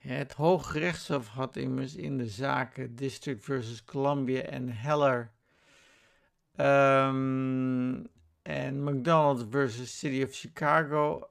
Het Hooggerechtshof had immers in de zaken District versus Columbia en Heller en um, McDonald versus City of Chicago